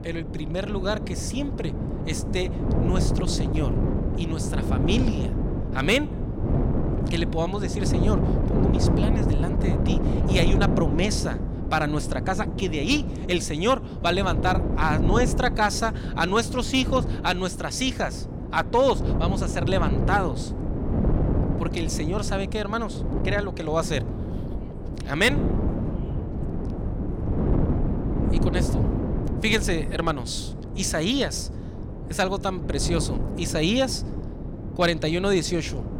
pero el primer lugar que siempre esté nuestro Señor y nuestra familia, amén. Que le podamos decir, Señor, pongo mis planes delante de ti y hay una promesa para nuestra casa, que de ahí el Señor va a levantar a nuestra casa, a nuestros hijos, a nuestras hijas, a todos vamos a ser levantados. Porque el Señor sabe que, hermanos, crea lo que lo va a hacer. Amén. Y con esto, fíjense, hermanos, Isaías, es algo tan precioso. Isaías